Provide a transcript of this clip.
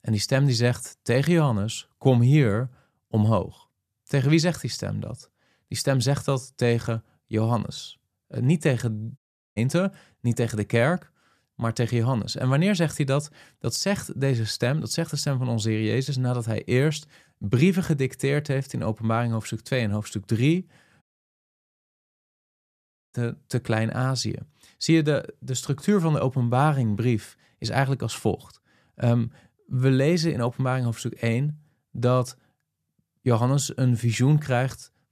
En die stem die zegt: Tegen Johannes, kom hier omhoog. Tegen wie zegt die stem dat? Die stem zegt dat tegen Johannes. Uh, niet tegen gemeente, niet tegen de kerk, maar tegen Johannes. En wanneer zegt hij dat? Dat zegt deze stem, dat zegt de stem van onze heer Jezus, nadat hij eerst brieven gedicteerd heeft in openbaring hoofdstuk 2 en hoofdstuk 3, gemeenten te Klein-Azië. Zie je, de, de structuur van de openbaringbrief is eigenlijk als volgt: um, we lezen in openbaring hoofdstuk 1 dat Johannes een visioen krijgt.